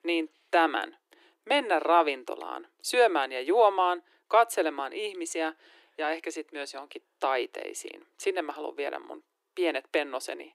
niin tämän. Mennä ravintolaan, syömään ja juomaan, katselemaan ihmisiä ja ehkä sitten myös johonkin taiteisiin. Sinne mä haluan viedä mun pienet pennoseni